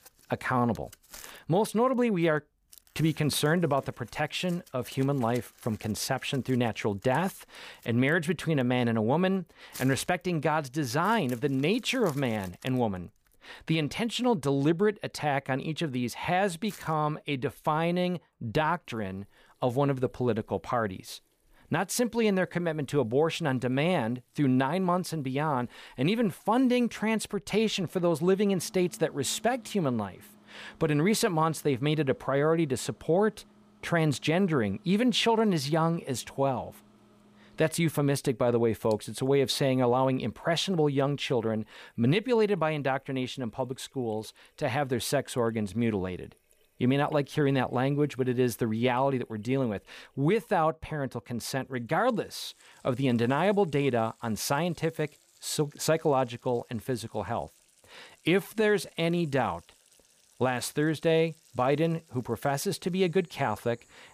accountable. Most notably, we are. To be concerned about the protection of human life from conception through natural death and marriage between a man and a woman, and respecting God's design of the nature of man and woman. The intentional, deliberate attack on each of these has become a defining doctrine of one of the political parties. Not simply in their commitment to abortion on demand through nine months and beyond, and even funding transportation for those living in states that respect human life. But in recent months, they've made it a priority to support transgendering even children as young as 12. That's euphemistic, by the way, folks. It's a way of saying allowing impressionable young children manipulated by indoctrination in public schools to have their sex organs mutilated. You may not like hearing that language, but it is the reality that we're dealing with without parental consent, regardless of the undeniable data on scientific, psychological, and physical health. If there's any doubt, last thursday biden who professes to be a good catholic